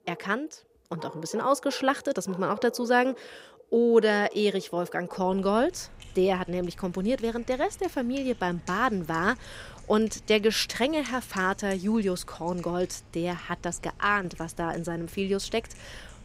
erkannt und auch ein bisschen ausgeschlachtet, das muss man auch dazu sagen. Oder Erich Wolfgang Korngold. Der hat nämlich komponiert, während der Rest der Familie beim Baden war. Und der gestrenge Herr Vater Julius Korngold, der hat das geahnt, was da in seinem Filius steckt.